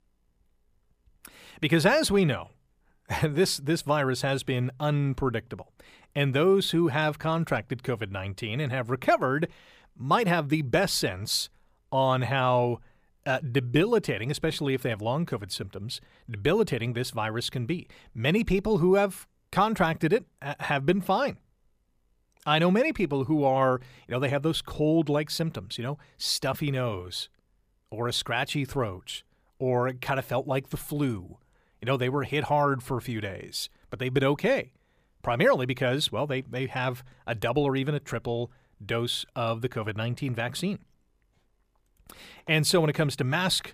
Because as we know, this this virus has been unpredictable. And those who have contracted COVID-19 and have recovered might have the best sense on how uh, debilitating, especially if they have long COVID symptoms, debilitating this virus can be. Many people who have contracted it uh, have been fine. I know many people who are, you know, they have those cold-like symptoms, you know, stuffy nose or a scratchy throat, or it kind of felt like the flu. You know, they were hit hard for a few days, but they've been okay, primarily because, well, they they have a double or even a triple dose of the covid-19 vaccine. and so when it comes to mask